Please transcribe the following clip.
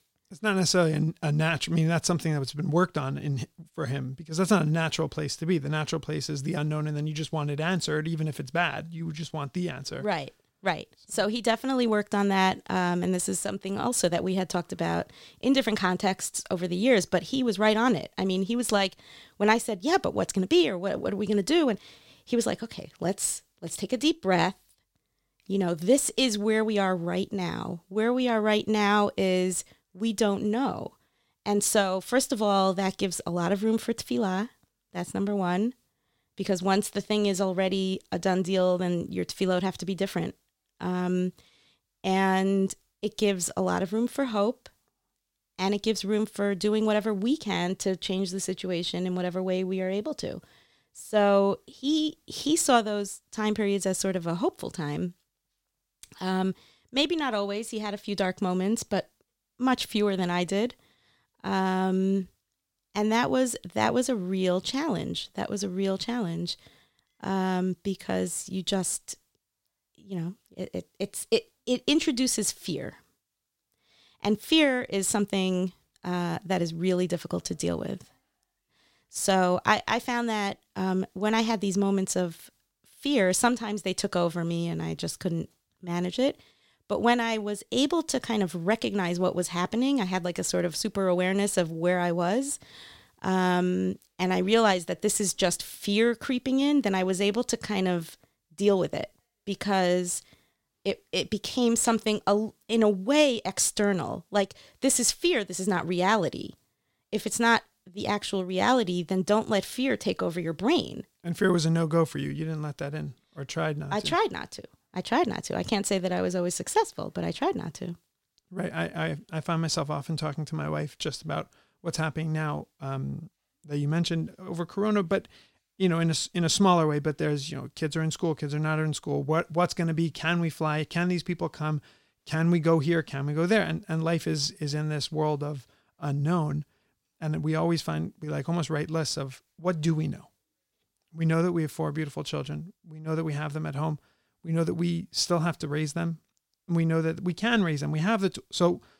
it's not necessarily a, a natural i mean that's something that has been worked on in, for him because that's not a natural place to be the natural place is the unknown and then you just want it answered even if it's bad you would just want the answer right right so he definitely worked on that um, and this is something also that we had talked about in different contexts over the years but he was right on it i mean he was like when i said yeah but what's going to be or what, what are we going to do and he was like okay let's let's take a deep breath you know, this is where we are right now. Where we are right now is we don't know. And so, first of all, that gives a lot of room for tefillah. That's number one. Because once the thing is already a done deal, then your tefillah would have to be different. Um, and it gives a lot of room for hope. And it gives room for doing whatever we can to change the situation in whatever way we are able to. So, he, he saw those time periods as sort of a hopeful time. Um maybe not always he had a few dark moments but much fewer than I did. Um and that was that was a real challenge. That was a real challenge. Um because you just you know it, it it's it it introduces fear. And fear is something uh that is really difficult to deal with. So I I found that um when I had these moments of fear sometimes they took over me and I just couldn't manage it. But when I was able to kind of recognize what was happening, I had like a sort of super awareness of where I was. Um and I realized that this is just fear creeping in, then I was able to kind of deal with it because it it became something a, in a way external. Like this is fear, this is not reality. If it's not the actual reality, then don't let fear take over your brain. And fear was a no-go for you. You didn't let that in or tried not I to. I tried not to. I tried not to. I can't say that I was always successful, but I tried not to. Right. I I, I find myself often talking to my wife just about what's happening now um, that you mentioned over Corona, but you know, in a in a smaller way. But there's you know, kids are in school, kids are not in school. What what's going to be? Can we fly? Can these people come? Can we go here? Can we go there? And and life is is in this world of unknown, and we always find we like almost write less of what do we know? We know that we have four beautiful children. We know that we have them at home. We know that we still have to raise them and we know that we can raise them. We have the, t- so